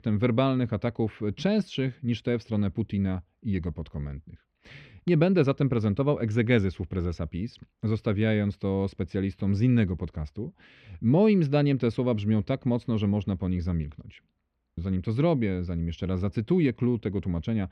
werbalnych ataków częstszych niż te w stronę Putina i jego podkomentnych. Nie będę zatem prezentował egzegezy słów prezesa PiS, zostawiając to specjalistom z innego podcastu. Moim zdaniem te słowa brzmią tak mocno, że można po nich zamilknąć. Zanim to zrobię, zanim jeszcze raz zacytuję, klucz tego tłumaczenia,